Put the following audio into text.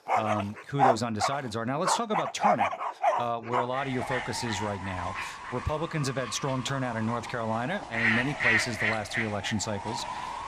Um, who those undecideds are now let's talk about turnout uh, where a lot of your focus is right now. Republicans have had strong turnout in North Carolina and in many places the last three election cycles.